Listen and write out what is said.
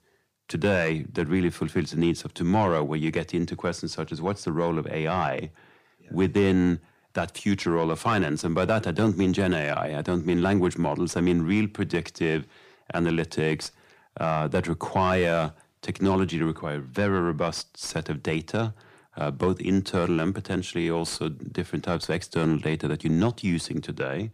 Today, that really fulfills the needs of tomorrow, where you get into questions such as what's the role of AI yeah. within that future role of finance? And by that, I don't mean Gen AI, I don't mean language models, I mean real predictive analytics uh, that require technology to require a very robust set of data, uh, both internal and potentially also different types of external data that you're not using today